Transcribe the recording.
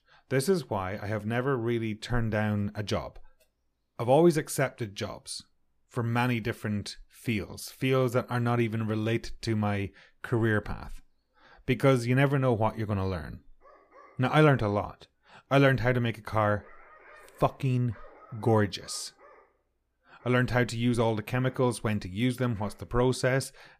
This is why I have never really turned down a job. I've always accepted jobs for many different fields, fields that are not even related to my career path, because you never know what you're going to learn. Now, I learned a lot, I learned how to make a car. Fucking gorgeous. I learned how to use all the chemicals, when to use them, what's the process,